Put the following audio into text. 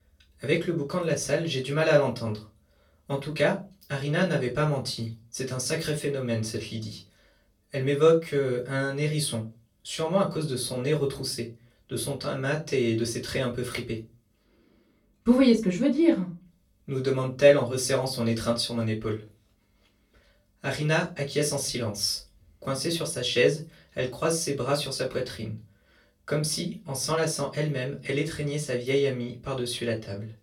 Avec le boucan de la salle, j'ai du mal à l'entendre. En tout cas, Arina n'avait pas menti, c'est un sacré phénomène cette Lydie. Elle m'évoque un hérisson, sûrement à cause de son nez retroussé, de son teint mat et de ses traits un peu fripés. Vous voyez ce que je veux dire nous demande-t-elle en resserrant son étreinte sur mon épaule. Arina acquiesce en silence. Coincée sur sa chaise, elle croise ses bras sur sa poitrine, comme si, en s'enlaçant elle-même, elle étreignait sa vieille amie par-dessus la table.